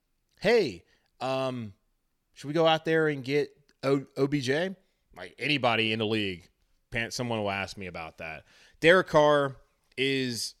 hey, um, should we go out there and get?" OBJ? Like anybody in the league, someone will ask me about that. Derek Carr is